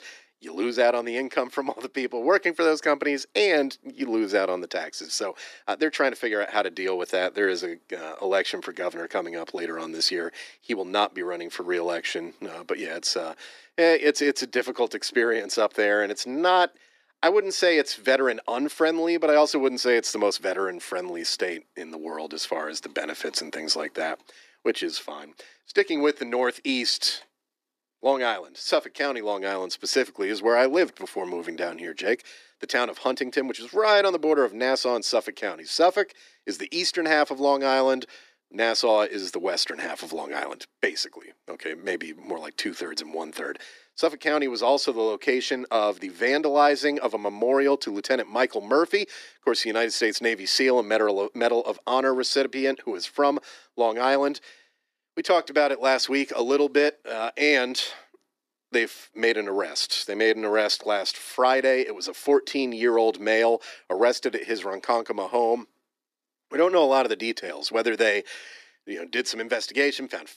You lose out on the income from all the people working for those companies and you lose out on the taxes. So, uh, they're trying to figure out how to deal with that. There is an uh, election for governor coming up later on this year. He will not be running for re-election, uh, but yeah, it's uh, it's it's a difficult experience up there and it's not I wouldn't say it's veteran unfriendly, but I also wouldn't say it's the most veteran friendly state in the world as far as the benefits and things like that, which is fine. Sticking with the Northeast, Long Island, Suffolk County, Long Island specifically is where I lived before moving down here, Jake. The town of Huntington, which is right on the border of Nassau and Suffolk County. Suffolk is the eastern half of Long Island. Nassau is the western half of Long Island, basically. Okay, maybe more like two thirds and one third. Suffolk County was also the location of the vandalizing of a memorial to Lieutenant Michael Murphy, of course, the United States Navy SEAL and Medal of Honor recipient who is from Long Island. We talked about it last week a little bit uh, and they've made an arrest. They made an arrest last Friday. It was a 14-year-old male arrested at his Ronkonkoma home. We don't know a lot of the details whether they you know did some investigation found